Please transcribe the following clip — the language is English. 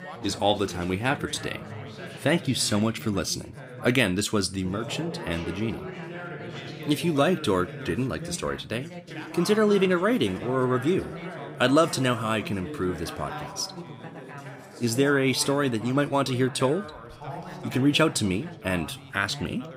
is all the time we have for today. Thank you so much for listening. Again, this was The Merchant and the Genie. If you liked or didn't like the story today, consider leaving a rating or a review. I'd love to know how I can improve this podcast. Is there a story that you might want to hear told? You can reach out to me and ask me